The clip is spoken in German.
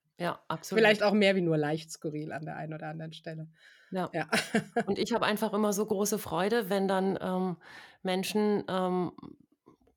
ja, absolut. Vielleicht auch mehr wie nur leicht skurril an der einen oder anderen Stelle. Ja. ja. Und ich habe einfach immer so große Freude, wenn dann ähm, Menschen ähm,